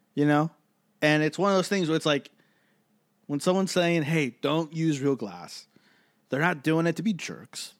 You know, and it's one of those things where it's like when someone's saying, "Hey, don't use real glass." They're not doing it to be jerks.